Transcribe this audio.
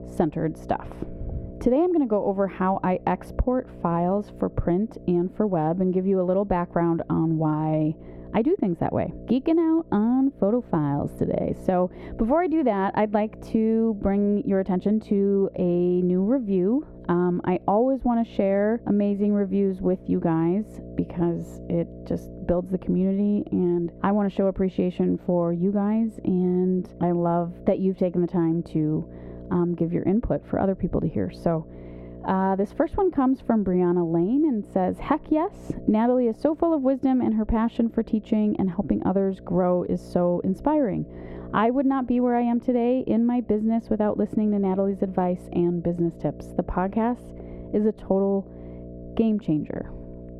centered stuff. Today, I'm going to go over how I export files for print and for web and give you a little background on why I do things that way. Geeking out on photo files today. So, before I do that, I'd like to bring your attention to a new review. Um, I always want to share amazing reviews with you guys because it just builds the community and I want to show appreciation for you guys. And I love that you've taken the time to. Um, give your input for other people to hear. So, uh, this first one comes from Brianna Lane and says, Heck yes, Natalie is so full of wisdom, and her passion for teaching and helping others grow is so inspiring. I would not be where I am today in my business without listening to Natalie's advice and business tips. The podcast is a total game changer.